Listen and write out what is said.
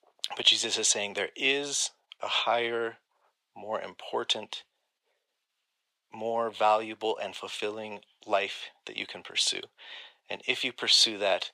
but Jesus is saying there is a higher, more important, more valuable, and fulfilling life that you can pursue. And if you pursue that,